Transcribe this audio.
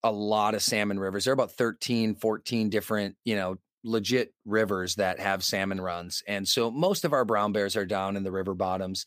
a lot of salmon rivers there are about 13 14 different you know legit rivers that have salmon runs and so most of our brown bears are down in the river bottoms